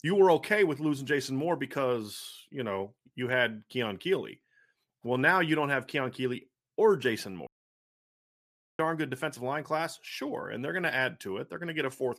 you were okay with losing Jason Moore because you know you had Keon Keeley. Well, now you don't have Keon Keeley. Or Jason Moore. darn good defensive line class? Sure. And they're going to add to it. They're going to get a fourth